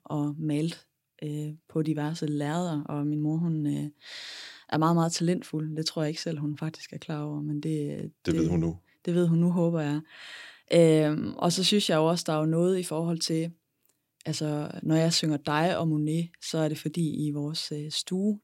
og malte øh, på diverse lærder. Og min mor, hun øh, er meget, meget talentfuld. Det tror jeg ikke selv, hun faktisk er klar over, men det, det, det ved hun nu. Det ved hun nu, håber jeg. Øh, og så synes jeg jo også, der er jo noget i forhold til. Altså, når jeg synger dig og Monet, så er det fordi i vores øh, stue